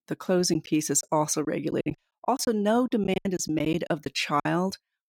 the closing piece is also regulating. Also, no demand is made of the child